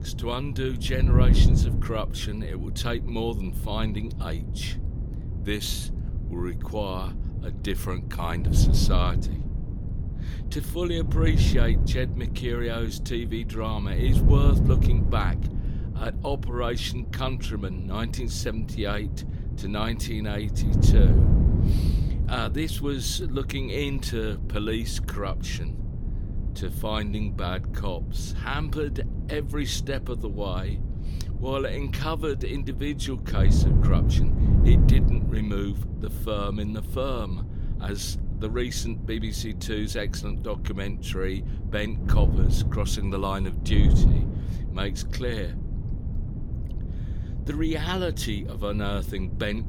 to undo generations of corruption it will take more than finding h this will require a different kind of society to fully appreciate jed mercurio's tv drama is worth looking back at Operation Countryman nineteen seventy eight to nineteen eighty two. Uh, this was looking into police corruption to finding bad cops, hampered every step of the way, while it uncovered individual case of corruption, it didn't remove the firm in the firm, as the recent BBC two's excellent documentary Bent Coppers Crossing the Line of Duty makes clear. The reality of unearthing bent